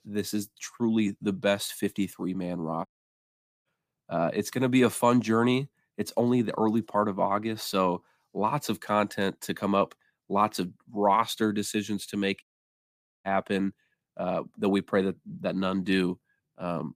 this is truly the best fifty-three man roster. it's going to be a fun journey. It's only the early part of August, so lots of content to come up, lots of roster decisions to make happen uh, though we pray that that none do. Um,